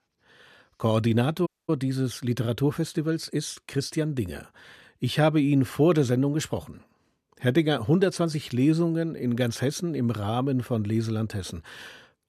Koordinator dieses Literaturfestivals ist Christian Dinger. Ich habe ihn vor der Sendung gesprochen. Herr Dinger, 120 Lesungen in ganz Hessen im Rahmen von Leseland Hessen.